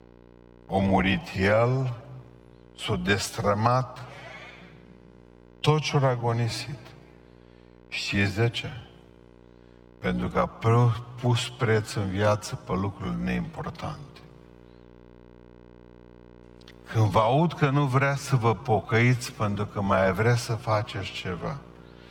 o murit el, s-a s-o destrămat, tot ce-a agonisit. Știți de ce? Pentru că a pus preț în viață pe lucrurile neimportante. Când vă aud că nu vrea să vă pocăiți pentru că mai vrea să faceți ceva,